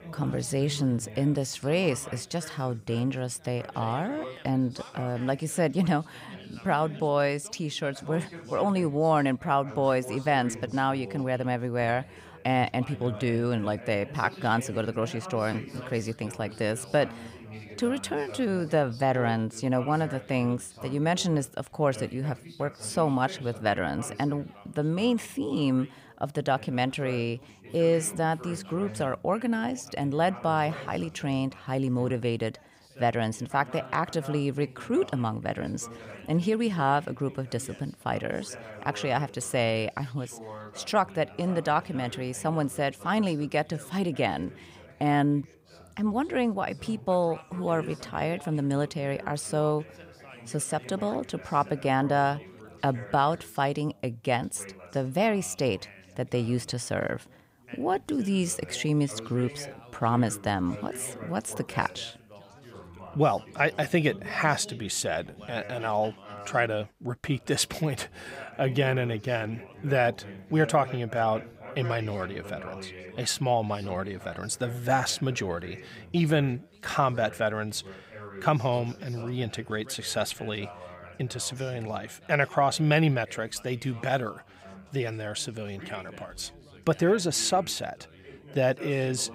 Conversations in this race is just how dangerous they are. And um, like you said, you know, Proud Boys t shirts were, were only worn in Proud Boys events, but now you can wear them everywhere. And, and people do, and like they pack guns to go to the grocery store and, and crazy things like this. But to return to the veterans, you know, one of the things that you mentioned is, of course, that you have worked so much with veterans. And the main theme of the documentary. Is that these groups are organized and led by highly trained, highly motivated veterans. In fact, they actively recruit among veterans. And here we have a group of disciplined fighters. Actually, I have to say, I was struck that in the documentary, someone said, finally, we get to fight again. And I'm wondering why people who are retired from the military are so susceptible to propaganda about fighting against the very state that they used to serve. What do these extremist groups promise them? What's, what's the catch? Well, I, I think it has to be said, and I'll try to repeat this point again and again, that we are talking about a minority of veterans, a small minority of veterans. The vast majority, even combat veterans, come home and reintegrate successfully into civilian life. And across many metrics, they do better than their civilian counterparts. But there is a subset that is,